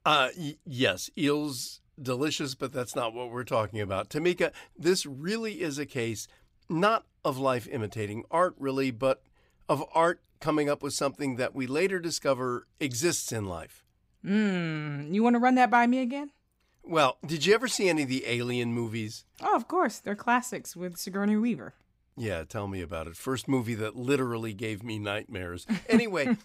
Uh y- yes, eels Delicious, but that's not what we're talking about. Tamika, this really is a case, not of life imitating art, really, but of art coming up with something that we later discover exists in life. Hmm. You want to run that by me again? Well, did you ever see any of the Alien movies? Oh, of course. They're classics with Sigourney Weaver. Yeah, tell me about it. First movie that literally gave me nightmares. Anyway,